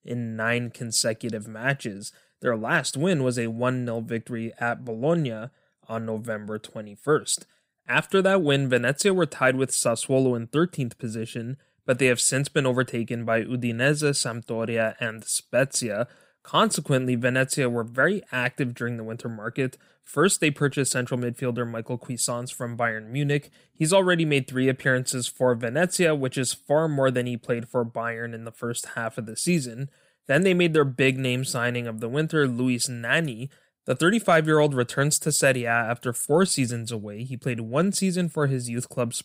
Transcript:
in nine consecutive matches, their last win was a one-nil victory at Bologna on November 21st. After that win, Venezia were tied with Sassuolo in thirteenth position, but they have since been overtaken by Udinese, Sampdoria, and Spezia. Consequently, Venezia were very active during the winter market. First, they purchased central midfielder Michael Cuissans from Bayern Munich. He's already made three appearances for Venezia, which is far more than he played for Bayern in the first half of the season. Then, they made their big name signing of the winter, Luis Nani. The 35 year old returns to Serie A after four seasons away. He played one season for his youth club